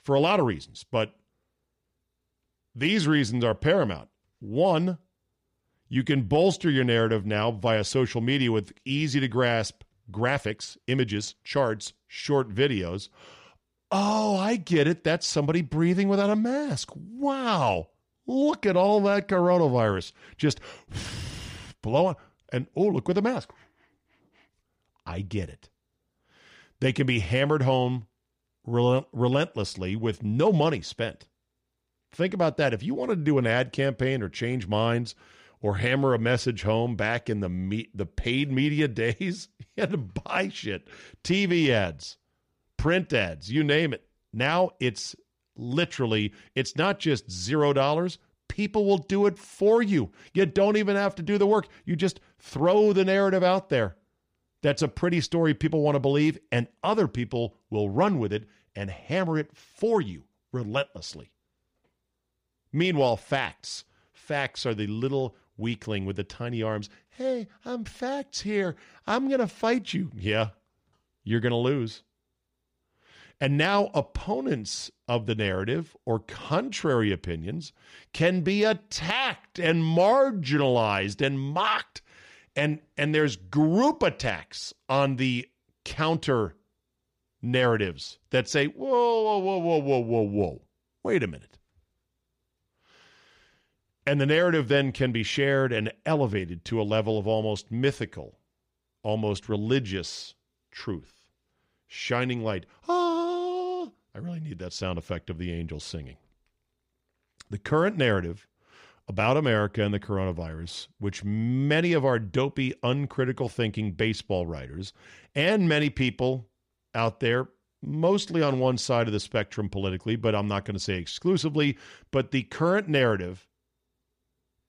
for a lot of reasons, but these reasons are paramount. One, you can bolster your narrative now via social media with easy to grasp graphics, images, charts, short videos. Oh, I get it. That's somebody breathing without a mask. Wow. Look at all that coronavirus just blowing. And oh, look with a mask. I get it. They can be hammered home rel- relentlessly with no money spent. Think about that. If you wanted to do an ad campaign or change minds or hammer a message home back in the me- the paid media days, you had to buy shit: TV ads, print ads, you name it. Now it's literally it's not just zero dollars. People will do it for you. You don't even have to do the work. You just throw the narrative out there that's a pretty story people want to believe and other people will run with it and hammer it for you relentlessly meanwhile facts facts are the little weakling with the tiny arms hey i'm facts here i'm going to fight you yeah you're going to lose and now opponents of the narrative or contrary opinions can be attacked and marginalized and mocked and, and there's group attacks on the counter narratives that say, Whoa, whoa, whoa, whoa, whoa, whoa, whoa. Wait a minute. And the narrative then can be shared and elevated to a level of almost mythical, almost religious truth. Shining light. Ah, I really need that sound effect of the angels singing. The current narrative. About America and the coronavirus, which many of our dopey, uncritical thinking baseball writers and many people out there, mostly on one side of the spectrum politically, but I'm not going to say exclusively. But the current narrative